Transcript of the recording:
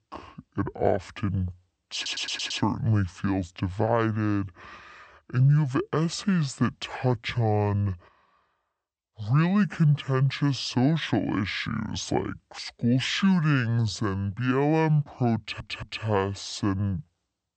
It often certainly feels divided. And you have essays that touch on really contentious social issues like school shootings and BLM protests and